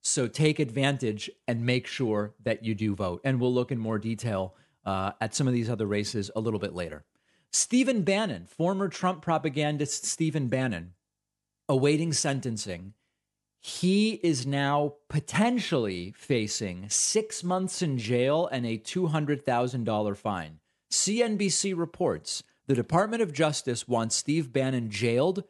so, take advantage and make sure that you do vote. And we'll look in more detail uh, at some of these other races a little bit later. Stephen Bannon, former Trump propagandist Stephen Bannon, awaiting sentencing. He is now potentially facing six months in jail and a $200,000 fine. CNBC reports the Department of Justice wants Steve Bannon jailed